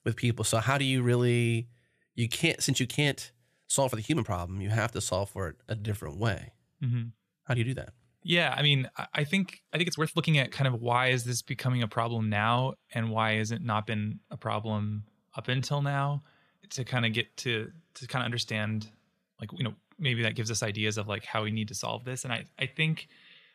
with people. So how do you really you can't since you can't solve for the human problem you have to solve for it a different way mm-hmm. how do you do that yeah i mean i think i think it's worth looking at kind of why is this becoming a problem now and why has it not been a problem up until now to kind of get to to kind of understand like you know maybe that gives us ideas of like how we need to solve this and i, I think